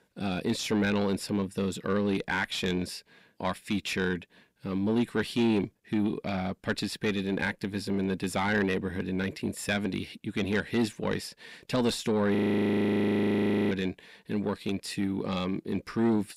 uh, instrumental in some of those early actions, are featured. Um, Malik Rahim, who uh, participated in activism in the Desire neighborhood in 1970, you can hear his voice tell the story neighborhood and, and working to um, improve